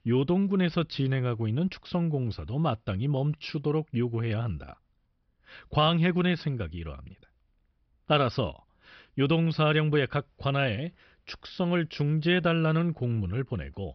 요동군에서 진행하고 있는 축성공사도 마땅히 멈추도록 요구해야 한다. 광해군의 생각이 이러합니다. 따라서, 요동사령부의 각 관하에 축성을 중재해달라는 공문을 보내고,